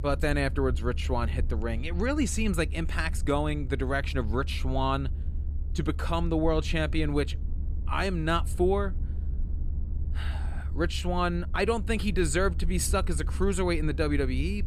But then afterwards, Rich Swann hit the ring. It really seems like Impact's going the direction of Rich Swann to become the world champion, which I am not for. Rich Swan, I don't think he deserved to be stuck as a cruiserweight in the WWE,